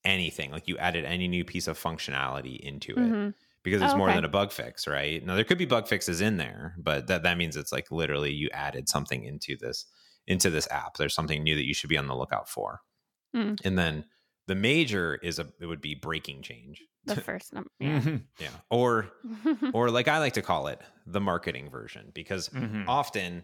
anything like you added any new piece of functionality into it mm-hmm. because it's oh, more okay. than a bug fix right now there could be bug fixes in there but that, that means it's like literally you added something into this into this app there's something new that you should be on the lookout for mm. and then the major is a, it would be breaking change. The first number. Yeah. Mm-hmm. yeah. Or, or like, I like to call it the marketing version because mm-hmm. often